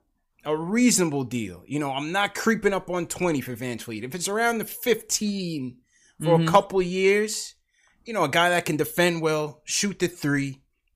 A reasonable deal. You know, I'm not creeping up on 20 for Van Tweed. If it's around the 15 for mm-hmm. a couple years, you know, a guy that can defend well, shoot the three,